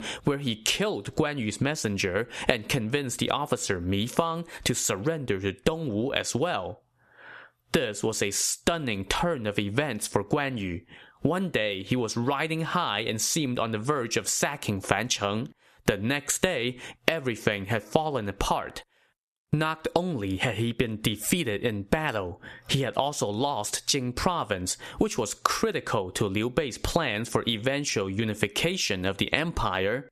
where he killed Guan Yu's messenger and convinced the officer Mi Fang to surrender to Dong Wu as well. This was a stunning turn of events for Guan Yu. One day, he was riding high and seemed on the verge of sacking Fan Cheng. The next day, Everything had fallen apart. Not only had he been defeated in battle, he had also lost Jing province, which was critical to Liu Bei's plans for eventual unification of the empire.